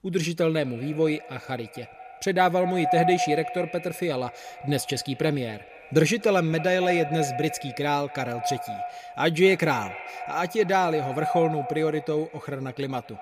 udržitelnému vývoji a charitě. Předával mu ji tehdejší rektor Petr Fiala, dnes český premiér. Držitelem medaile je dnes britský král Karel III., že je král, a ať je dál jeho vrcholnou prioritou ochrana klimatu.